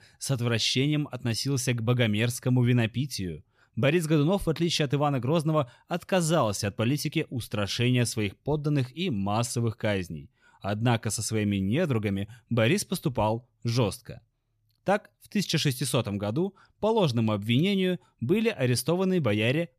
с отвращением относился к богомерзкому винопитию. Борис Годунов, в отличие от Ивана Грозного, отказался от политики устрашения своих подданных и массовых казней. Однако со своими недругами Борис поступал жестко. Так, в 1600 году по ложному обвинению были арестованы бояре